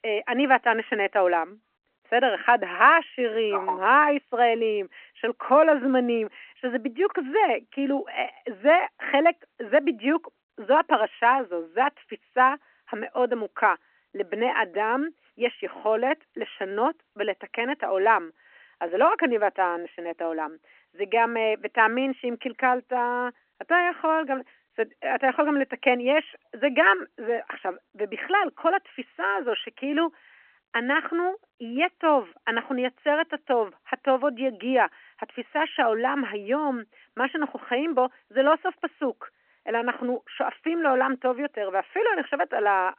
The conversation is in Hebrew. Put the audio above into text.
אה, אני ואתה נשנה את העולם. בסדר? אחד העשירים, הישראלים, של כל הזמנים, שזה בדיוק זה, כאילו, אה, זה חלק, זה בדיוק... זו הפרשה הזו, זו התפיסה המאוד עמוקה. לבני אדם יש יכולת לשנות ולתקן את העולם. אז זה לא רק אני ואתה נשנה את העולם, זה גם, ותאמין שאם קלקלת, אתה, אתה יכול גם לתקן, יש, זה גם, זה עכשיו, ובכלל, כל התפיסה הזו שכאילו, אנחנו יהיה טוב, אנחנו נייצר את הטוב, הטוב עוד יגיע. התפיסה שהעולם היום, מה שאנחנו חיים בו, זה לא סוף פסוק. אלא אנחנו שואפים לעולם טוב יותר, ואפילו אני חושבת על